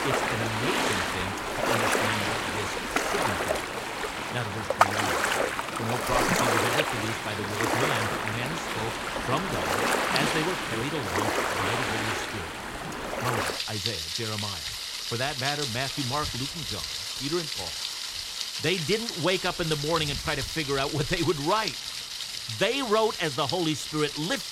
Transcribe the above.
it's an amazing thing to understand what this signifies. Now to verse 21. For no prophecy was ever produced by the will of man, but men spoke from God as they were carried along by the Holy Spirit. Moses, Isaiah, Jeremiah, for that matter, Matthew, Mark, Luke, and John, Peter and Paul. They didn't wake up in the morning and try to figure out what they would write. They wrote as the Holy Spirit